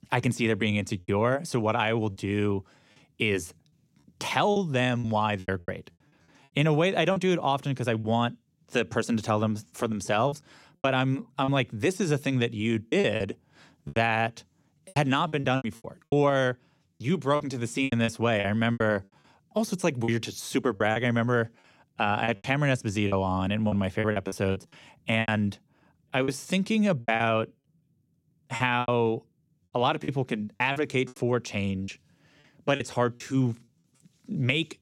i can see they're being insecure so what i will do is tell them why they're great in a way i don't do it often because i want the person to tell them for themselves. But I'm I'm like, this is a thing that you did that had not been done before. Or you broke into the scene in this way. I remember also it's like weird to super brag. I remember uh, I had Cameron Esposito on in one of my favorite episodes. And I was thinking about how a lot of people can advocate for change, but it's hard to make